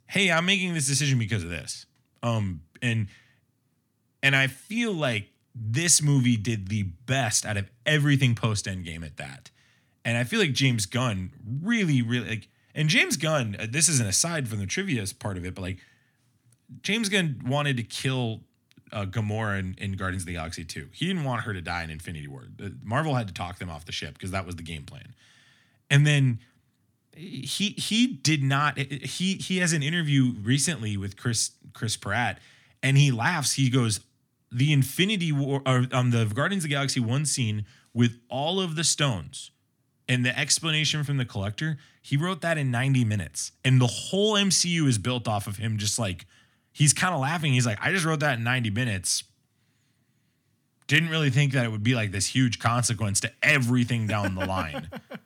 hey, I'm making this decision because of this. Um, and, and I feel like this movie did the best out of everything post Endgame at that and i feel like james gunn really really like and james gunn this is an aside from the trivia part of it but like james gunn wanted to kill uh, Gamora in, in guardians of the galaxy 2. he didn't want her to die in infinity war marvel had to talk them off the ship because that was the game plan and then he he did not he he has an interview recently with chris chris pratt and he laughs he goes the infinity war on um, the guardians of the galaxy one scene with all of the stones and the explanation from the collector, he wrote that in 90 minutes. And the whole MCU is built off of him, just like, he's kind of laughing. He's like, I just wrote that in 90 minutes. Didn't really think that it would be like this huge consequence to everything down the line.